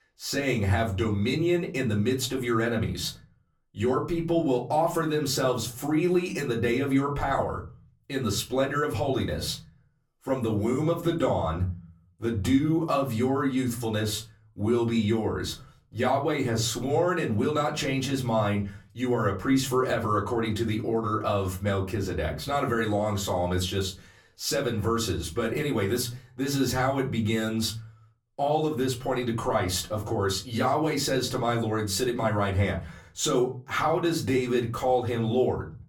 saying, have dominion in the midst of your enemies." your people will offer themselves freely in the day of your power in the splendor of holiness from the womb of the dawn the dew of your youthfulness will be yours yahweh has sworn and will not change his mind you are a priest forever according to the order of melchizedek it's not a very long psalm it's just 7 verses but anyway this this is how it begins all of this pointing to Christ, of course. Yahweh says to my Lord, sit at my right hand. So, how does David call him Lord?